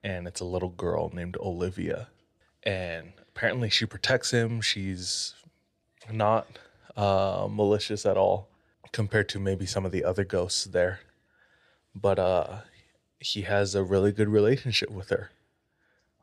and it's a little girl named Olivia. And apparently, she protects him. She's not uh, malicious at all, compared to maybe some of the other ghosts there. But uh, he has a really good relationship with her.